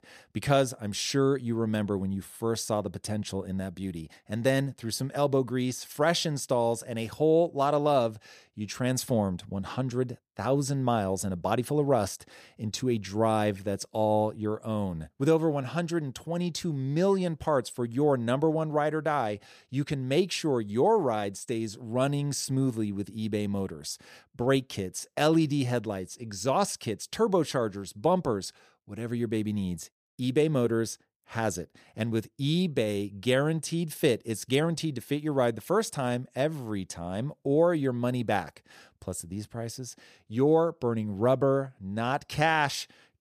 Because I'm sure you remember when you first saw the potential in that beauty. And then through some elbow grease, fresh installs, and a whole lot of love, you transformed 100,000 miles and a body full of rust into a drive that's all your own. With over 122 million parts for your number one ride or die, you can make sure your ride stays running smoothly with eBay Motors. Brake kits, LED headlights, exhaust kits, turbochargers, bumpers, whatever your baby needs, eBay Motors. Has it. And with eBay guaranteed fit, it's guaranteed to fit your ride the first time, every time, or your money back. Plus, at these prices, you're burning rubber, not cash.